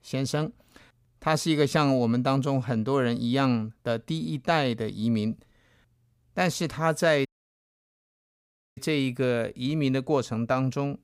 先生，他是一个像我们当中很多人一样的第一代的移民，但是他在这一个移民的过程当中